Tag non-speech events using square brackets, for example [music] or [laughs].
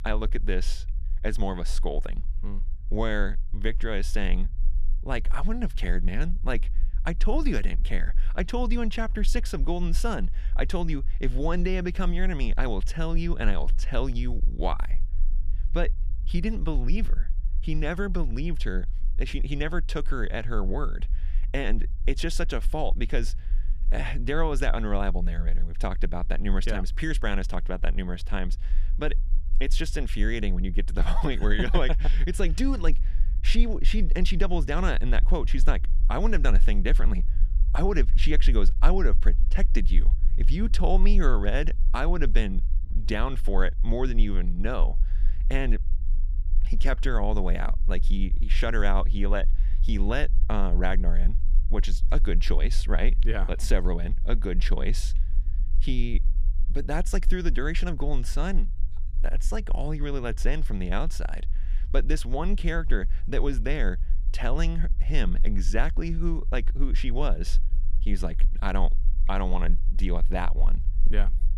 I look at this as more of a scolding, mm. where Victor is saying, "Like I wouldn't have cared, man. Like I told you, I didn't care. I told you in chapter six of Golden Sun. I told you if one day I become your enemy, I will tell you and I will tell you why." But he didn't believe her. He never believed her. She, he never took her at her word. And it's just such a fault because uh, Daryl is that unreliable narrator. We've talked about that numerous yeah. times. Pierce Brown has talked about that numerous times. But it's just infuriating when you get to the point where you're like, [laughs] it's like, dude, like she, she, and she doubles down on it in that quote. She's like, I wouldn't have done a thing differently. I would have, she actually goes, I would have protected you. If you told me you're a red, I would have been down for it more than you even know. And he kept her all the way out like he, he shut her out he let, he let uh, ragnar in which is a good choice right yeah let Severo in a good choice he but that's like through the duration of golden sun that's like all he really lets in from the outside but this one character that was there telling him exactly who like who she was he's like i don't i don't want to deal with that one yeah